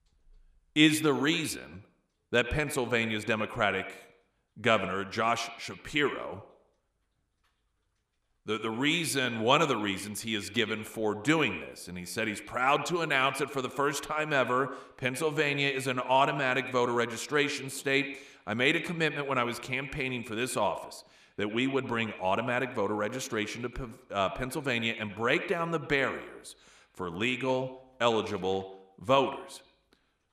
is the reason that Pennsylvania's democratic, governor josh shapiro the the reason one of the reasons he is given for doing this and he said he's proud to announce it for the first time ever pennsylvania is an automatic voter registration state i made a commitment when i was campaigning for this office that we would bring automatic voter registration to uh, pennsylvania and break down the barriers for legal eligible voters